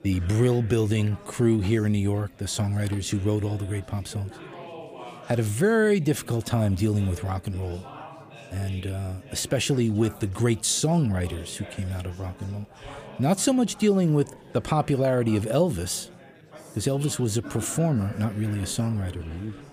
the Brill building crew here in New York, the songwriters who wrote all the great pop songs had a very difficult time dealing with rock and roll and uh, especially with the great songwriters who came out of rock and roll not so much dealing with the popularity of elvis because elvis was a performer not really a songwriter mm-hmm.